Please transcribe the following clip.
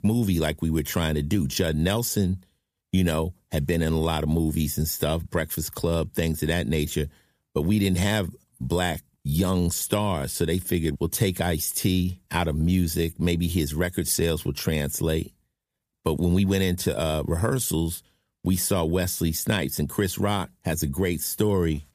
movie like we were trying to do. Judd Nelson, you know. Had been in a lot of movies and stuff, Breakfast Club, things of that nature. But we didn't have black young stars. So they figured we'll take ice tea out of music. Maybe his record sales will translate. But when we went into uh, rehearsals, we saw Wesley Snipes. And Chris Rock has a great story